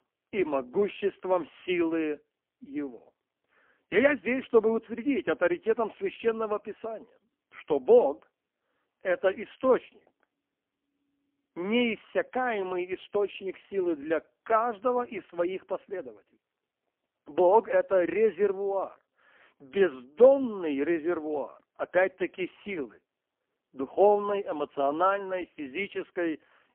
и могуществом силы Его. И я здесь, чтобы утвердить авторитетом священного Писания, что Бог это источник, неиссякаемый источник силы для каждого из своих последователей. Бог это резервуар, бездонный резервуар опять-таки силы духовной, эмоциональной,